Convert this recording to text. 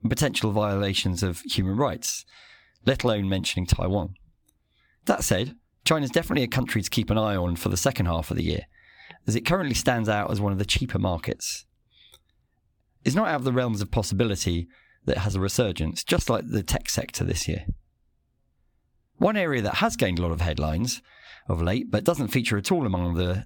and potential violations of human rights, let alone mentioning Taiwan. That said, China's definitely a country to keep an eye on for the second half of the year, as it currently stands out as one of the cheaper markets. It's not out of the realms of possibility. That has a resurgence, just like the tech sector this year. One area that has gained a lot of headlines of late, but doesn't feature at all among the